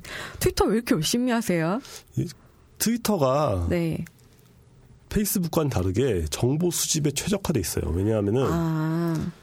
트위터 왜 이렇게 열심히 하세요? 트위터가 페이스북과는 다르게 정보 수집에 최적화돼 있어요. 왜냐하면은. 아.